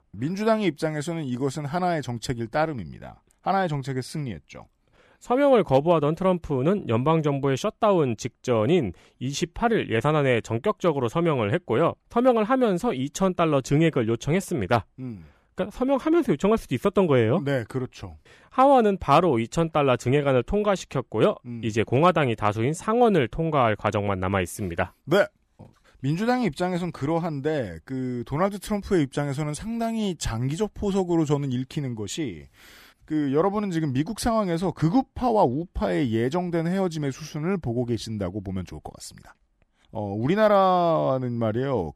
민주당의 입장에서는 이것은 하나의 정책일 따름입니다. 하나의 정책에 승리했죠. 서명을 거부하던 트럼프는 연방 정부의 셧다운 직전인 28일 예산안에 전격적으로 서명을 했고요. 서명을 하면서 2000달러 증액을 요청했습니다. 음. 그러니까 서명하면서 요청할 수도 있었던 거예요? 네, 그렇죠. 하원은 바로 2000달러 증액안을 통과시켰고요. 음. 이제 공화당이 다수인 상원을 통과할 과정만 남아 있습니다. 네. 민주당의 입장에선 그러한데 그 도널드 트럼프의 입장에서는 상당히 장기적 포석으로 저는 읽히는 것이 그 여러분은 지금 미국 상황에서 극우파와 우파의 예정된 헤어짐의 수순을 보고 계신다고 보면 좋을 것 같습니다. 어 우리나라는 말이요 에